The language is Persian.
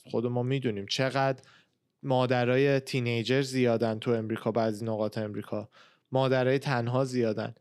خود ما میدونیم چقدر مادرای تینیجر زیادن تو امریکا بعضی نقاط امریکا مادرای تنها زیادن